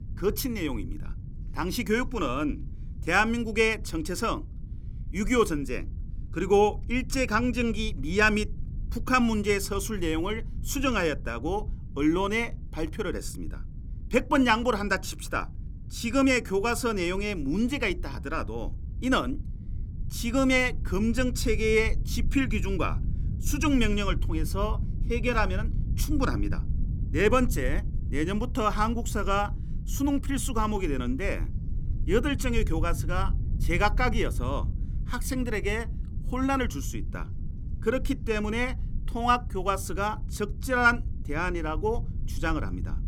거친 내용입니다. 당시 교육부는 대한민국의 정체성, 6.25 전쟁, 그리고 일제강점기 미야 및 북한 문제 서술 내용을 수정하였다고 언론에 발표를 했습니다. 100번 양보를 한다 칩시다. 지금의 교과서 내용에 문제가 있다 하더라도 이는 지금의 검증체계의 지필기준과 수정명령을 통해서 해결하면 충분합니다. 네 번째, 내년부터 한국사가 수능필수 과목이 되는데 여덟 정의 교과서가 제각각이어서 학생들에게 혼란을 줄수 있다. 그렇기 때문에 통합 교과서가 적절한 대안이라고 주장을 합니다.